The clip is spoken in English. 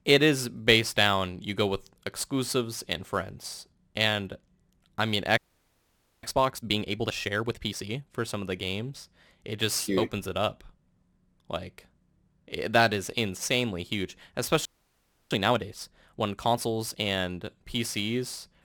It is based down, you go with exclusives and friends. And, I mean, Xbox being able to share with PC for some of the games, it just Cute. opens it up. Like, it, that is insanely huge. Especially nowadays when consoles and PCs